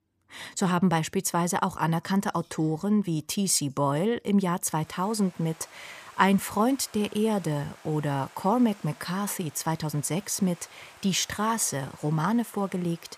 So haben beispielsweise auch anerkannte Autoren wie T.C. Boyle im Jahr 2000 mit Ein Freund der Erde oder Cormac McCarthy 2006 mit Die Straße Romane vorgelegt,